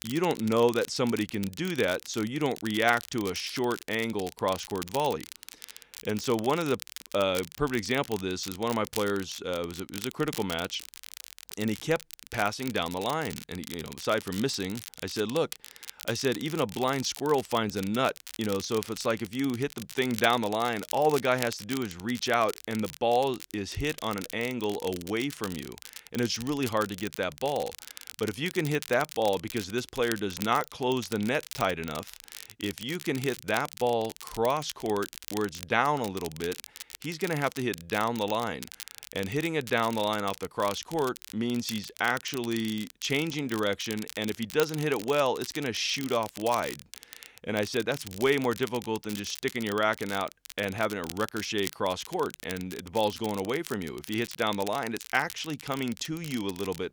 you don't know that somebody can do that, so you don't react to a short angle cross-court volley. And so one of the uh, perfect example of this is one of my players, uh, was a, it was a critical match, and he kept passing down the line. And he, you know, aside from missing, I said, look, I said, even a blind squirrel finds a nut. You know, so if it's like, if you hit the thing down the line, all the guy has to do is reach out and the ball is hit on an angle away from you. And it's really hard to get that ball. But if you can hit that ball because this player does not close the net tight enough, if you can hit that ball cross court where it's down a little bit, he's going to have to hit down the line. And hitting it down the line off the cross court means he's actually changing direction. And if he doesn't hit it well, it's going to shoot off wide. And I said, that's way more difficult than just sticking your racket out. And having a ricochet cross court and the ball's going away from you. If he hits down the line, it's actually coming to you a little bit,